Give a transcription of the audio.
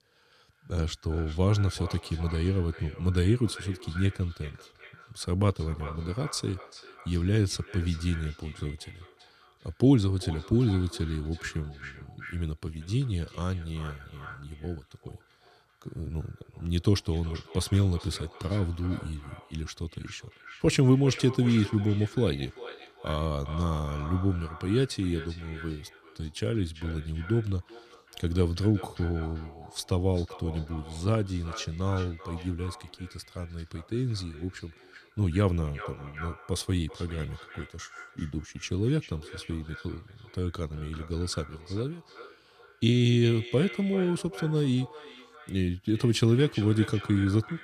что важно все-таки модерировать, ну, модерируется все-таки не контент. Срабатыванием модерации является поведение пользователя. А пользователя, пользователей, в общем, именно поведение, а не его вот такой... Ну, не то, что он посмел написать правду или, или что-то еще. Впрочем, вы можете это видеть в любом офлайне, а на любом мероприятии, я думаю, вы встречались, было неудобно, когда вдруг о, вставал кто-нибудь сзади и начинал предъявлять какие-то странные претензии. В общем, ну явно там на, по своей программе какой-то ш, идущий человек там со своими кол- тараканами или голосами в голове. И поэтому, собственно, и и этого человека вроде как и